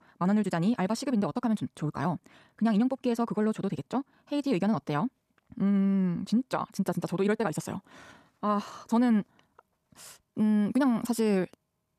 만 원을 주자니 알바 시급인데 어떡하면 좋, 좋을까요? 그냥 인형 뽑기에서 그걸로 줘도 되겠죠? 헤이디 의견은 어때요? 음~ 진짜 진짜 진짜 저도 이럴 때가 있었어요 아~ 저는 음~ 그냥 사실